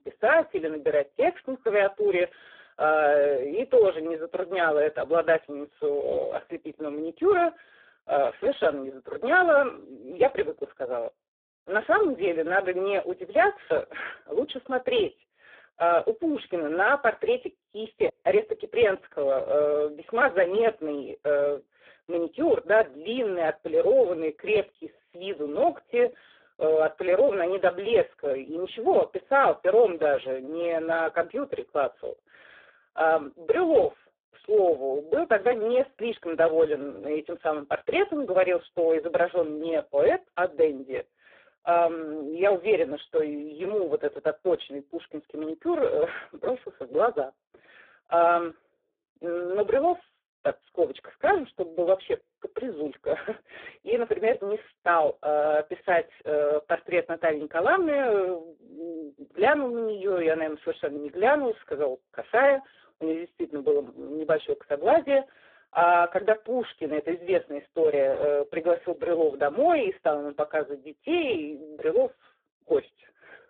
писать или набирать текст на клавиатуре. И тоже не затрудняло это обладательницу ослепительного маникюра. Совершенно не затрудняло. Я привыкла, сказала. На самом деле надо не удивляться, лучше смотреть. Uh, у Пушкина на портрете кисти Ареста Кипренского uh, весьма заметный uh, маникюр, да, длинный, отполированный, крепкий с виду ногти uh, отполированы они до блеска и ничего писал пером даже не на компьютере клацал. Uh, Брюлов, к слову, был тогда не слишком доволен этим самым портретом, говорил, что изображен не поэт, а денди я уверена, что ему вот этот отточенный пушкинский маникюр бросился в глаза. Но Брилов, так в скобочках скажем, чтобы был вообще капризулька, и, например, не стал писать портрет Натальи Николаевны, глянул на нее, и она ему совершенно не глянула, сказал, касая, у нее действительно было небольшое косоглазие, а когда Пушкин, это известная история, пригласил Брилов домой и стал ему показывать детей, Брилов гость